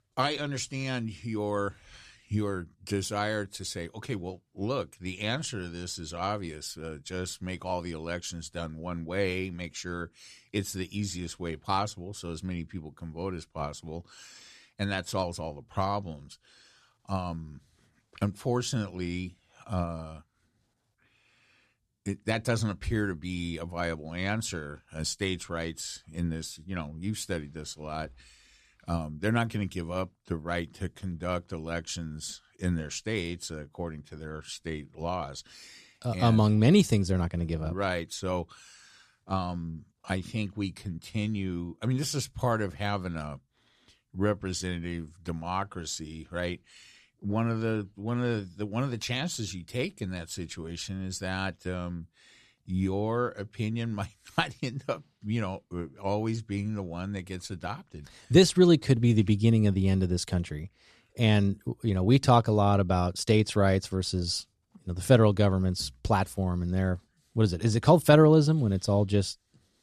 I understand your your desire to say, okay, well, look, the answer to this is obvious. Uh, just make all the elections done one way. Make sure it's the easiest way possible, so as many people can vote as possible, and that solves all the problems. Um, unfortunately, uh, it, that doesn't appear to be a viable answer. States' rights in this—you know—you've studied this a lot. Um, they're not going to give up the right to conduct elections in their states according to their state laws uh, and, among many things they're not going to give up right so um, i think we continue i mean this is part of having a representative democracy right one of the one of the one of the chances you take in that situation is that um, your opinion might not end up, you know, always being the one that gets adopted. This really could be the beginning of the end of this country. And you know, we talk a lot about states' rights versus you know, the federal government's platform. And their what is it? Is it called federalism when it's all just